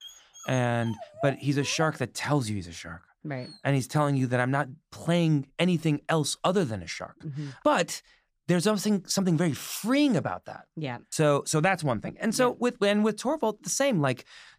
and but he's a shark that tells you he's a shark, right? And he's telling you that I'm not playing anything else other than a shark, mm-hmm. but. There's something something very freeing about that. Yeah. So so that's one thing. And so yeah. with and with Torvald the same. Like,